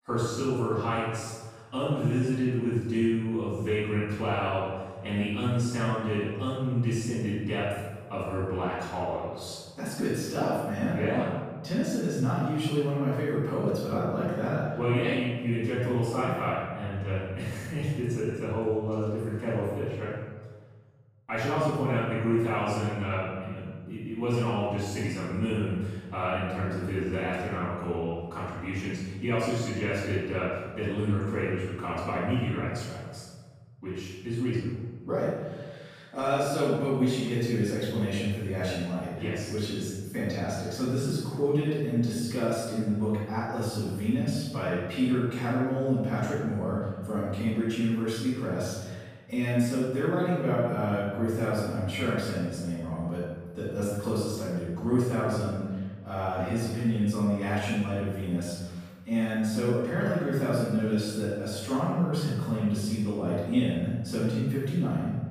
her silver heights." Unvisited with dew of vagrant cloud, and the unsounded, undescended depth of her black hollows. That's good stuff, man. Yeah, Tennyson is not usually one of my favorite poets, but I like that. Well, yeah, you, you inject a little sci-fi, and uh, it's a it's a whole uh, different kettle of fish, right? I should also point out that Gruthausen, uh, you know, it, it wasn't all just cities on the moon uh, in terms of his astronomical contributions. He also suggested uh, that lunar craters were caused by meteorite strikes, which is reasonable, right? Uh, so, but we should get to his explanation for the ashen light, yes. which is fantastic. So this is quoted and discussed in the book Atlas of Venus by Peter Cattermole and Patrick Moore from Cambridge University Press. And so they're writing about uh, Gruthausen. I'm sure I'm saying his name wrong, but th- that's the closest I can do. Gruthausen, uh, his opinions on the ashen light of Venus. And so apparently Gruthausen noticed that astronomers had claimed to see the light in 1759